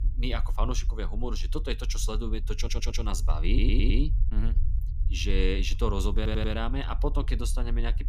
my ako fanúšikovia humoru, že toto je to, čo sleduje, to, čo nás baví, mm-hmm. že, že to rozoberáme a potom, keď dostaneme nejaký